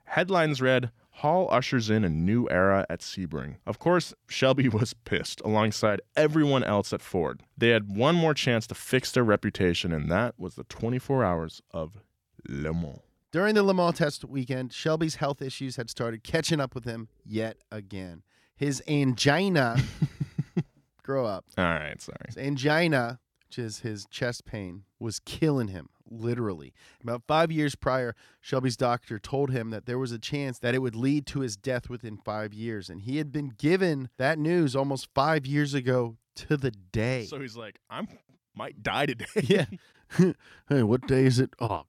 Headlines read, Hall ushers in a new era at Sebring. Of course, Shelby was pissed alongside everyone else at Ford. They had one more chance to fix their reputation, and that was the 24 Hours of Le Mans. During the Le Mans test weekend, Shelby's health issues had started catching up with him yet again. His angina—grow up. All right, sorry. His angina, which is his chest pain, was killing him literally about five years prior Shelby's doctor told him that there was a chance that it would lead to his death within five years and he had been given that news almost five years ago to the day so he's like I might die today yeah hey what day is it oh